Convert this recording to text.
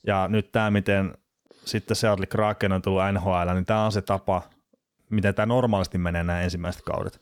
Ja nyt tämä, miten sitten Seattle Kraken on tullut NHL, niin tämä on se tapa, miten tämä normaalisti menee nämä ensimmäiset kaudet.